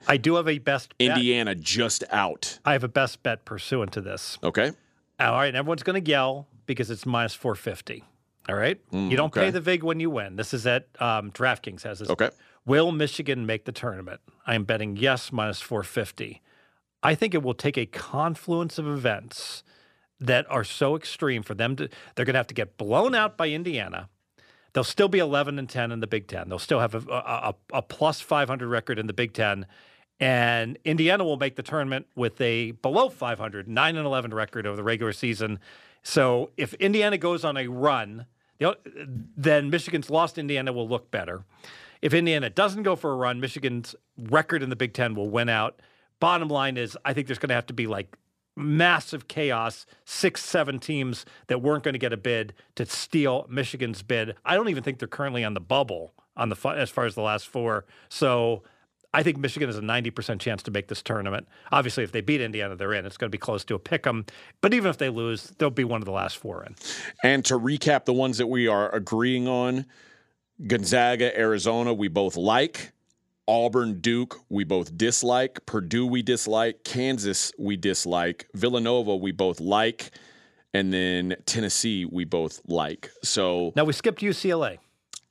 i do have a best bet. indiana just out i have a best bet pursuant to this okay all right everyone's gonna yell because it's minus 450 all right. Mm, you don't okay. pay the VIG when you win. This is at um, DraftKings has this. Okay. Will Michigan make the tournament? I am betting yes, minus 450. I think it will take a confluence of events that are so extreme for them to. They're going to have to get blown out by Indiana. They'll still be 11 and 10 in the Big Ten. They'll still have a, a, a, a plus 500 record in the Big Ten. And Indiana will make the tournament with a below 500, 9 and 11 record over the regular season. So if Indiana goes on a run, you know, then Michigan's lost. Indiana will look better if Indiana doesn't go for a run. Michigan's record in the Big Ten will win out. Bottom line is, I think there's going to have to be like massive chaos. Six, seven teams that weren't going to get a bid to steal Michigan's bid. I don't even think they're currently on the bubble on the as far as the last four. So. I think Michigan has a 90% chance to make this tournament. Obviously, if they beat Indiana, they're in. It's going to be close to a pick But even if they lose, they'll be one of the last four in. And to recap the ones that we are agreeing on Gonzaga, Arizona, we both like. Auburn, Duke, we both dislike. Purdue, we dislike. Kansas, we dislike. Villanova, we both like. And then Tennessee, we both like. So now we skipped UCLA